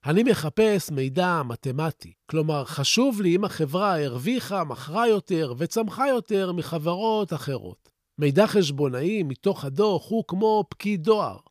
אני מחפש מידע מתמטי, כלומר חשוב לי אם החברה הרוויחה, מכרה יותר וצמחה יותר מחברות אחרות. מידע חשבונאי מתוך הדוח הוא כמו פקיד דואר,